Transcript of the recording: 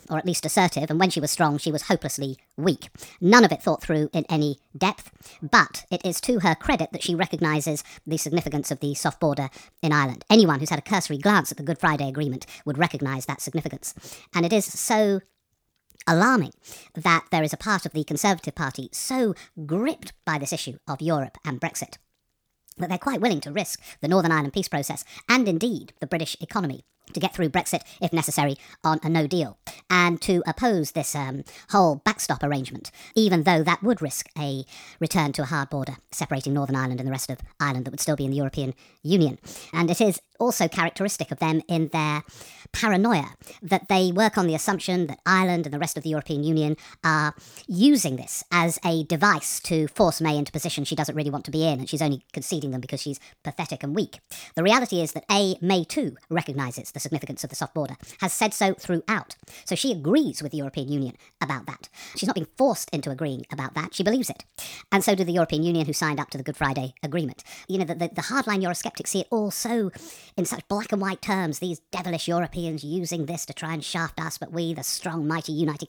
or at least assertive and when she was strong she was hopelessly Weak. None of it thought through in any depth, but it is to her credit that she recognises the significance of the soft border in Ireland. Anyone who's had a cursory glance at the Good Friday Agreement would recognise that significance. And it is so alarming that there is a part of the Conservative Party so gripped by this issue of Europe and Brexit. That they're quite willing to risk the Northern Ireland peace process and indeed the British economy to get through Brexit if necessary on a no deal and to oppose this um, whole backstop arrangement, even though that would risk a return to a hard border separating Northern Ireland and the rest of Ireland that would still be in the European Union. And it is also characteristic of them in their. Paranoia that they work on the assumption that Ireland and the rest of the European Union are using this as a device to force May into positions she doesn't really want to be in, and she's only conceding them because she's pathetic and weak. The reality is that A, May too recognises the significance of the soft border, has said so throughout. So she agrees with the European Union. About that. She's not being forced into agreeing about that. She believes it. And so do the European Union who signed up to the Good Friday Agreement. You know, the, the the hardline Eurosceptics see it all so in such black and white terms, these devilish Europeans using this to try and shaft us, but we, the strong, mighty United